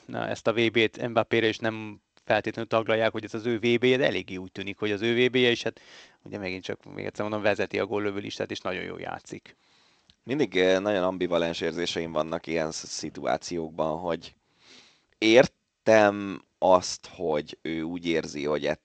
na, ezt a VB-t, Mbappére is nem feltétlenül taglalják, hogy ez az ő VB-je, de eléggé úgy tűnik, hogy az ő VB-je is, hát, ugye megint csak még egyszer mondom, vezeti a góllövő listát, és nagyon jól játszik. Mindig nagyon ambivalens érzéseim vannak ilyen szituációkban, hogy értem azt, hogy ő úgy érzi, hogy